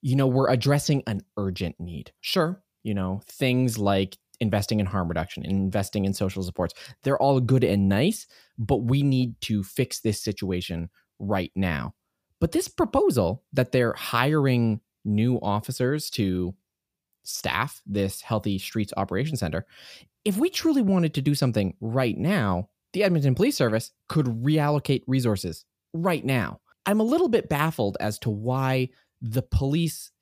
you know, we're addressing an urgent need. Sure, you know, things like investing in harm reduction, investing in social supports, they're all good and nice, but we need to fix this situation right now. But this proposal that they're hiring new officers to staff this healthy streets operation center, if we truly wanted to do something right now, the Edmonton Police Service could reallocate resources right now. I'm a little bit baffled as to why the police